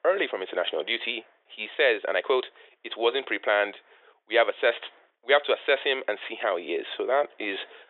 early from international duty, he says, and I quote: "It wasn't pre-planned. We have assessed. We have to assess him and see how he is." So that is